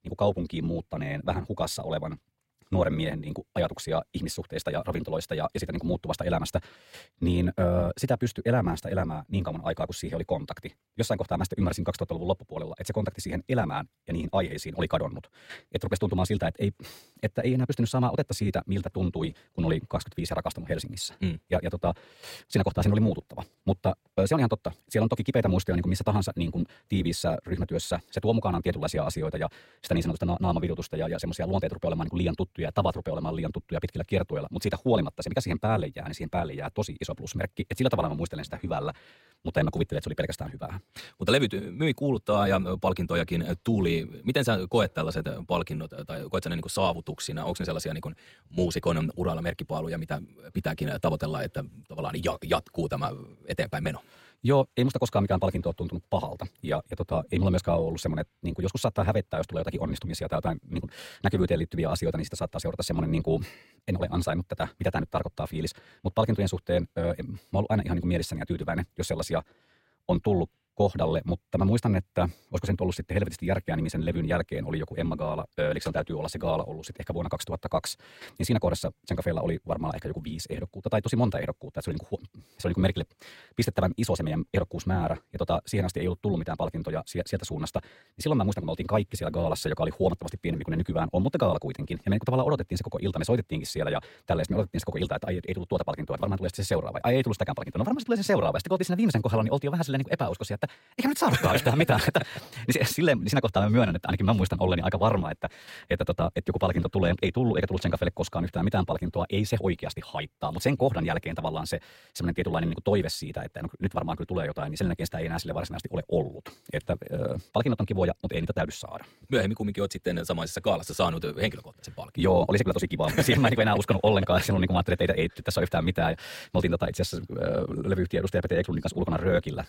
niin kuin kaupunkiin muuttaneen, vähän hukassa olevan, nuoren miehen niin kuin ajatuksia ihmissuhteista ja ravintoloista ja, ja siitä niin kuin muuttuvasta elämästä, – niin ö, sitä pystyi elämään sitä elämää niin kauan aikaa, kun siihen oli kontakti. Jossain kohtaa mä sitten ymmärsin 2000-luvun loppupuolella, että se kontakti siihen elämään – ja niihin aiheisiin oli kadonnut. Että rupesi tuntumaan siltä, että ei, että ei enää pystynyt saamaan otetta siitä, miltä tuntui – kun oli 25 ja rakastanut Helsingissä. Mm. Ja, ja tota, siinä kohtaa siinä oli muututtava. Mutta se on ihan totta. Siellä on toki kipeitä muistoja niin missä tahansa niin kuin tiiviissä ryhmätyössä. Se tuo mukanaan tietynlaisia asioita ja sitä niin sanotusta na- naamavidutusta ja, ja semmoisia luonteita rupeaa olemaan niin kuin liian tuttuja, ja tavat rupeaa olemaan liian tuttuja pitkillä kiertueilla. Mutta siitä huolimatta se, mikä siihen päälle jää, niin siihen päälle jää tosi iso plusmerkki. Et sillä tavalla mä muistelen sitä hyvällä mutta en mä kuvittele, että se oli pelkästään hyvää. Mutta levyt myi kuuluttaa ja palkintojakin tuli. Miten sä koet tällaiset palkinnot tai koet sä ne niin saavutuksina? Onko ne sellaisia niin muusikon uralla merkkipaaluja, mitä pitääkin tavoitella, että tavallaan jatkuu tämä eteenpäin meno? Joo, ei musta koskaan mikään palkinto ole tuntunut pahalta. Ja, ja tota, ei mulla myöskään ollut semmoinen, niin kuin joskus saattaa hävettää, jos tulee jotakin onnistumisia tai jotain niin kuin näkyvyyteen liittyviä asioita, niin sitä saattaa seurata semmoinen niin – en ole ansainnut tätä, mitä tämä nyt tarkoittaa fiilis. Mutta palkintojen suhteen olen öö, ollut aina ihan niin mielissäni ja tyytyväinen, jos sellaisia on tullut kohdalle, mutta mä muistan, että – Olisiko sen nyt ollut sitten Helvetisti järkeä-nimisen levyn jälkeen, oli joku Emma-gaala, Ö, eli se on täytyy olla se gaala ollut sitten ehkä vuonna 2002. Niin siinä kohdassa Zencafella oli varmaan ehkä joku viisi ehdokkuutta tai tosi monta ehdokkuutta. Että se oli, niinku, se oli niinku merkille pistettävän iso se meidän ehdokkuusmäärä ja tota, siihen asti ei ollut tullut mitään palkintoja sieltä suunnasta – Silloin mä muistan, kun me oltiin kaikki siellä gaalassa, joka oli huomattavasti pienempi kuin ne nykyään on, mutta gaala kuitenkin. Ja me tavallaan odotettiin se koko ilta. Me soitettiinkin siellä ja tälleen, me odotettiin se koko ilta, että ai, ei tullut tuota palkintoa, että varmaan tulee sitten se seuraava. Ai, ei tullut sitäkään palkintoa. No varmaan se tulee se seuraava. Ja sitten kun oltiin siinä viimeisen kohdalla, niin oltiin jo vähän niin epäuskoisia, että – eikä mä nyt saa niin yhtään mitään. Niin Siinä niin kohtaa mä myönnän, että ainakin mä muistan olleeni aika varma, että, että, tota, että joku palkinto tulee. Ei tullut eikä tullut senkafelle koskaan yhtään mitään palkintoa. Ei se oikeasti haittaa. Mutta sen kohdan jälkeen tavallaan se tietynlainen niin toive siitä, että no, nyt varmaan kyllä tulee jotain, niin sen jälkeen sitä ei enää sille varsinaisesti ole ollut. Että, ö, palkinnot on kivoja, mutta ei niitä täydy saada myöhemmin kumminkin olet sitten samaisessa kaalassa saanut henkilökohtaisen palkin. Joo, oli se kyllä tosi kivaa, mutta siihen mä en, en niin enää uskonut ollenkaan. Silloin niin mä ajattelin, että ei, ei tässä ole yhtään mitään. Ja me oltiin tota itse asiassa äh, levyyhtiö Pete Eklundin kanssa ulkona röökillä